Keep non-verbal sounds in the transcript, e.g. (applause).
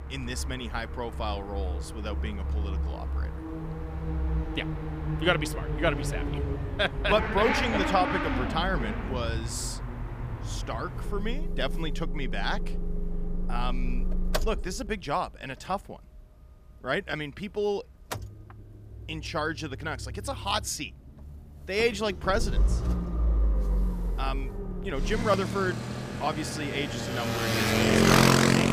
in this many high profile roles without being a political operator. Yeah, you got to be smart. You got to be savvy. (laughs) (laughs) (laughs) but broaching the topic of retirement was stark for me, definitely took me back. Um, look, this is a big job and a tough one. Right? I mean, people in charge of the Canucks, like it's a hot seat. They age like presidents. Um, you know, Jim Rutherford obviously ages a number in his case, right? He's